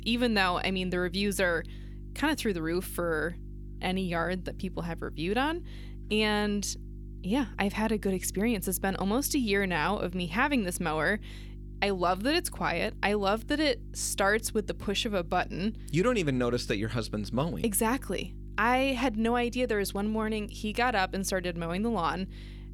even though, I mean, the reviews are kind of through the roof for any yard that people have reviewed on. And yeah, I've had a good experience. It's been almost a year now of me having this mower. I love that it's quiet. I love that it starts with the push of a button. You don't even notice that your husband's mowing. Exactly. I had no idea. There was one morning he got up and started mowing the lawn,